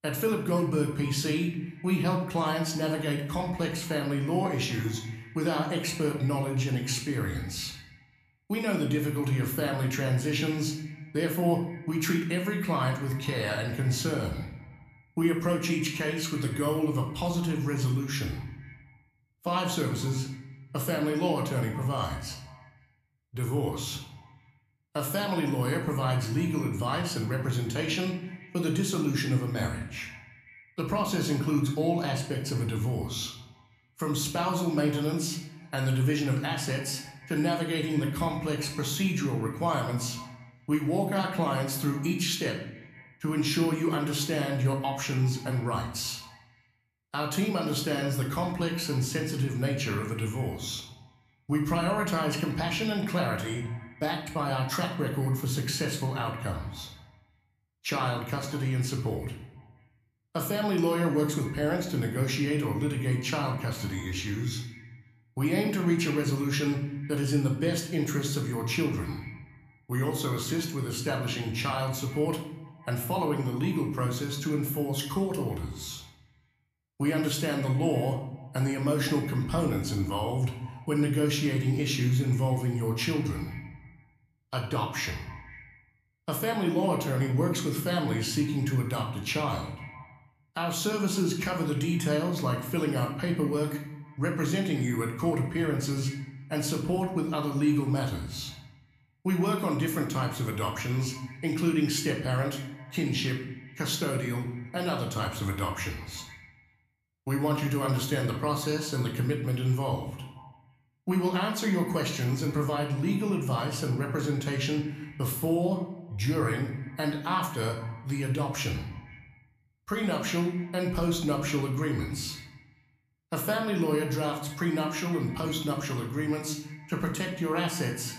At Philip Goldberg PC, we help clients navigate complex family law issues with our expert knowledge and experience. We know the difficulty of family transitions, therefore, we treat every client with care and concern. We approach each case with the goal of a positive resolution. Five services a family law attorney provides Divorce. A family lawyer provides legal advice and representation for the dissolution of a marriage. The process includes all aspects of a divorce, from spousal maintenance. And the division of assets to navigating the complex procedural requirements, we walk our clients through each step to ensure you understand your options and rights. Our team understands the complex and sensitive nature of a divorce. We prioritize compassion and clarity backed by our track record for successful outcomes. Child custody and support. A family lawyer works with parents to negotiate or litigate child custody issues. We aim to reach a resolution that is in the best interests of your children. We also assist with establishing child support and following the legal process to enforce court orders. We understand the law and the emotional components involved when negotiating issues involving your children. Adoption A family law attorney works with families seeking to adopt a child. Our services cover the details like filling out paperwork representing you at court appearances and support with other legal matters we work on different types of adoptions including step parent kinship custodial and other types of adoptions we want you to understand the process and the commitment involved we will answer your questions and provide legal advice and representation before during and after the adoption prenuptial and post-nuptial agreements a family lawyer drafts prenuptial and postnuptial agreements to protect your assets